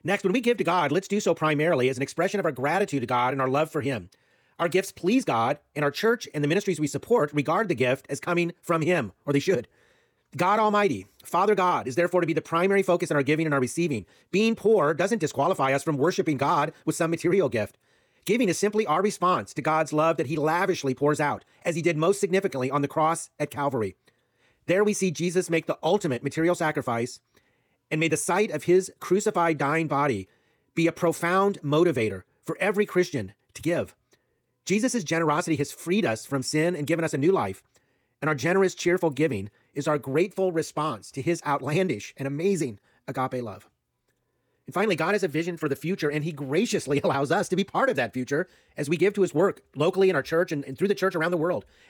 Next, when we give to God, let's do so primarily as an expression of our gratitude to God and our love for Him. Our gifts please God. And our church and the ministries we support regard the gift as coming from Him, or they should. God Almighty, Father God, is therefore to be the primary focus in our giving and our receiving. Being poor doesn't disqualify us from worshiping God with some material gift. Giving is simply our response to God's love that He lavishly pours out, as He did most significantly on the cross at Calvary. There we see Jesus make the ultimate material sacrifice, and may the sight of his crucified, dying body be a profound motivator for every Christian to give. Jesus' generosity has freed us from sin and given us a new life, and our generous, cheerful giving is our grateful response to his outlandish and amazing. Agape love. And finally, God has a vision for the future, and He graciously allows us to be part of that future as we give to His work locally in our church and, and through the church around the world.